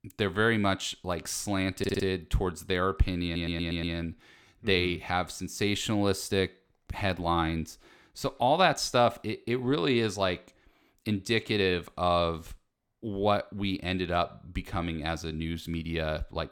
they're very much like slanted towards their opinion. Mm-hmm. They have sensationalistic headlines. So all that stuff, it, it really is like indicative of what we ended up becoming as a news media